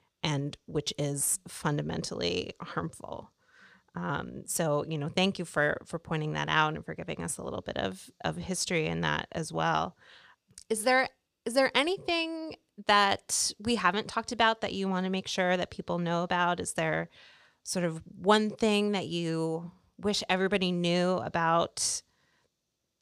and which is fundamentally harmful um, so you know thank you for for pointing that out and for giving us a little bit of of history in that as well is there is there anything that we haven't talked about that you want to make sure that people know about is there sort of one thing that you wish everybody knew about